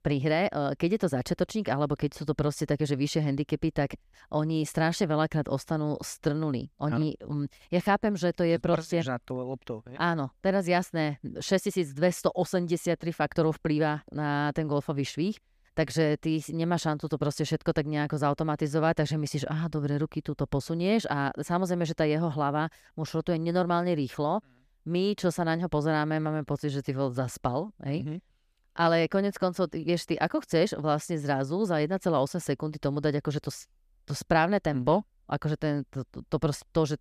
pri hre, keď je to začiatočník, alebo keď sú to proste také, že vyššie handicapy, tak oni strašne veľakrát ostanú strnulí. M- ja chápem, že to je S proste... Brzik, žatou, loptou, he? Áno, teraz jasné, 6283 faktorov vplýva na ten golfový švih. Takže ty nemáš šancu to proste všetko tak nejako zautomatizovať, takže myslíš, aha, dobre, ruky túto posunieš a samozrejme, že tá jeho hlava už rotuje nenormálne rýchlo, mm-hmm. My, čo sa na ňo pozeráme, máme pocit, že ty bol zaspal, hej? Mm-hmm. Ale konec koncov, ješ ty ako chceš vlastne zrazu za 1,8 sekundy tomu dať akože to, to správne tempo, akože ten, to, to, to, to, to, že